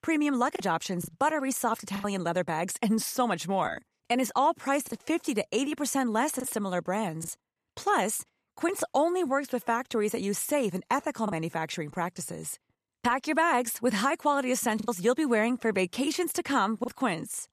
premium luggage options, buttery soft Italian leather bags, and so much more. And it's all priced at 50 to 80% less than similar brands. Plus, Quince only works with factories that use safe and ethical manufacturing practices. Pack your bags with high-quality essentials you'll be wearing for vacations to come with Quince.